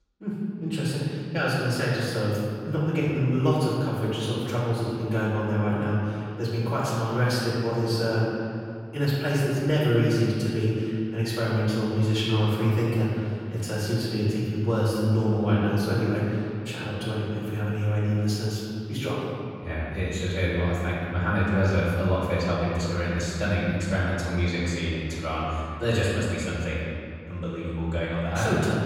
Interesting. Yeah, I was going to say, just sort of not been getting them a lot of coverage of sort of troubles that's been going on there right now. There's been quite some unrest in what is uh, in a place that's never easy to be an experimental musician or a free thinker. It uh, seems to be it's even worse than normal right now. So anyway, shout out to anybody. If we have any Iranian listeners, be strong. Yeah, it says here they really want to thank Mohamed Reza a lot for his help in discovering the stunning experimental music scene in Tehran. There just must be something. Unbelievable going on there. Sote,